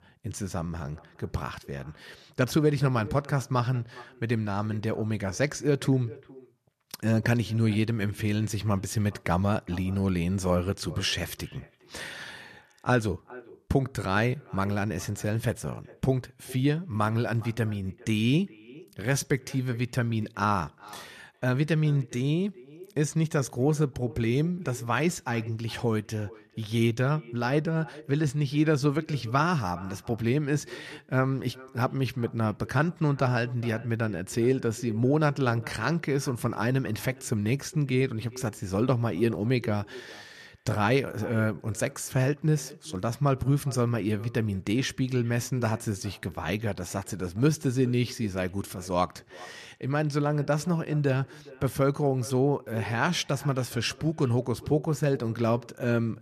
in Zusammenhang gebracht werden. Dazu werde ich noch mal einen Podcast machen mit dem Namen der omega 6 irrtum Kann ich nur jedem empfehlen, sich mal ein bisschen mit Gamma-Linolensäure zu beschäftigen. Also. Punkt 3, Mangel an essentiellen Fettsäuren. Punkt 4, Mangel an Vitamin D, respektive Vitamin A. Äh, Vitamin D ist nicht das große Problem, das weiß eigentlich heute jeder. Leider will es nicht jeder so wirklich wahrhaben. Das Problem ist, ähm, ich habe mich mit einer Bekannten unterhalten, die hat mir dann erzählt, dass sie monatelang krank ist und von einem Infekt zum nächsten geht. Und ich habe gesagt, sie soll doch mal ihren Omega- 3 äh, und 6 Verhältnis, soll das mal prüfen, soll mal ihr Vitamin D-Spiegel messen, da hat sie sich geweigert, das sagt sie, das müsste sie nicht, sie sei gut versorgt. Ich meine, solange das noch in der Bevölkerung so äh, herrscht, dass man das für Spuk und Hokuspokus hält und glaubt, ähm,